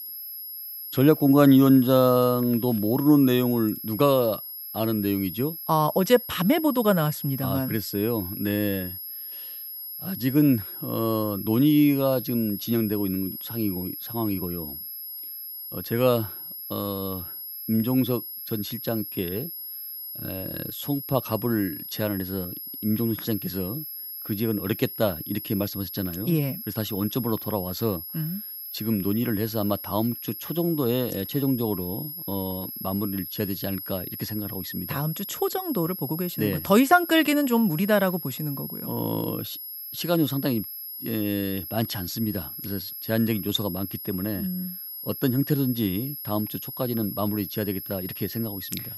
전략공관위원장도 모르는 내용을 누가 아는 내용이죠? 아 어제 밤에 보도가 나왔습니다만. 아, 그랬어요. 네. 아직은 어, 논의가 지금 진행되고 있는 상이구, 상황이고요. 어, 제가 어 임종석 전 실장께 송파갑을 제안을 해서 임종석 실장께서 그 지역은 어렵겠다 이렇게 말씀하셨잖아요. 예. 그래서 다시 원점으로 돌아와서 음. 지금 논의를 해서 아마 다음 주초 정도에 최종적으로 어 마무리를 지어야 되지 않을까 이렇게 생각 하고 있습니다. 다음 주초 정도를 보고 계시는예요더 네. 이상 끌기는 좀 무리다라고 보시는 거고요. 어, 시, 시간이 상당히 예, 많지 않습니다. 그래서 제한적인 요소가 많기 때문에 음. 어떤 형태로든지 다음 주 초까지는 마무리 지어야 되겠다 이렇게 생각하고 있습니다.